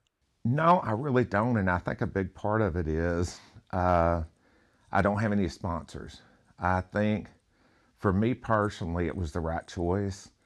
no i really don't and i think a big part of it is uh, i don't have any sponsors i think for me personally it was the right choice